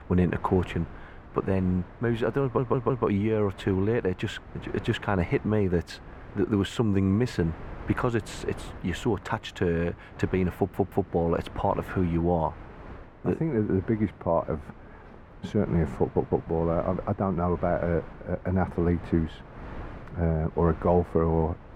went into coaching, but then maybe I don't know about a year or two later. It just it just kind of hit me that, that there was something missing because it's it's you're so attached to to being a footballer. It's part of who you are. I the, think that the biggest part of certainly a footballer. I, I don't know about a, a, an athlete who's uh, or a golfer or